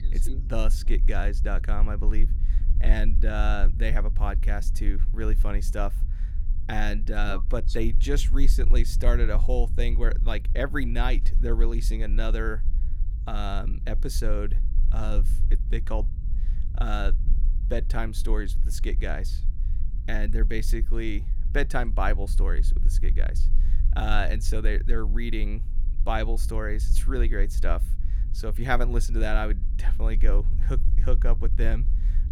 it's the skit guys.com i believe and uh, they have a podcast too really funny stuff and uh but they just recently started a whole thing where like every night they're releasing another um episode of it, they called uh bedtime stories with the skit guys and they're basically bedtime bible stories with the skit guys uh, and so they are they're reading Bible stories—it's really great stuff. So if you haven't listened to that, I would definitely go hook hook up with them.